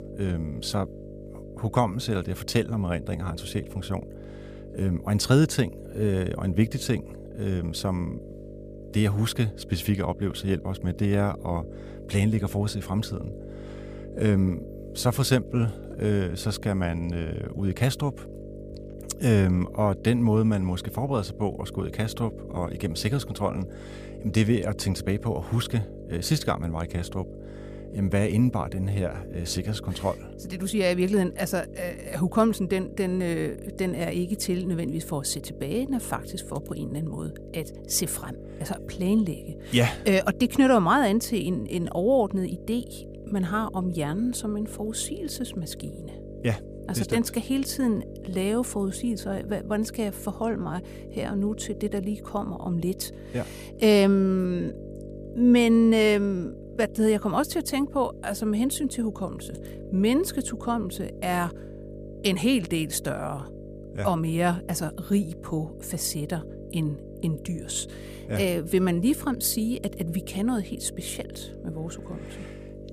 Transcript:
Øh, så hukommelse eller det at fortælle om erindringer har en social funktion. Øh, og en tredje ting, øh, og en vigtig ting, øh, som det at huske specifikke oplevelser hjælper os med, det er at planlægge og forudse i fremtiden. Øh, så for eksempel, øh, så skal man øh, ud i Kastrup, øh, og den måde, man måske forbereder sig på at skulle ud i Kastrup og igennem sikkerhedskontrollen, jamen det er ved at tænke tilbage på og huske øh, sidste gang, man var i Kastrup, jamen hvad indebar den her øh, sikkerhedskontrol? Så det du siger er i virkeligheden, at altså, øh, hukommelsen den, den, øh, den er ikke til nødvendigvis for at se tilbage, den er faktisk for på en eller anden måde at se frem, altså planlægge. Ja. Yeah. Øh, og det knytter jo meget an til en, en overordnet idé man har om hjernen som en forudsigelsesmaskine. Ja, det Altså, stort. den skal hele tiden lave forudsigelser. Hvordan skal jeg forholde mig her og nu til det, der lige kommer om lidt? Ja. Øhm, men øhm, hvad det jeg kommer også til at tænke på, altså med hensyn til hukommelse. Menneskets hukommelse er en hel del større ja. og mere altså, rig på facetter end en dyrs. Ja. Øh, vil man ligefrem sige, at, at vi kan noget helt specielt med vores hukommelse?